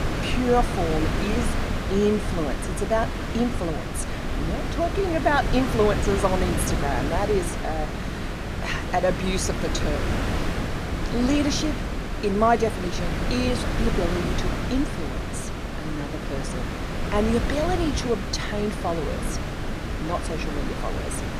pure form is influence. it's about influence. i'm not talking about influences on instagram. that is uh, an abuse of the term. leadership in my definition is the ability to influence another person and the ability to obtain followers. Not social media followers.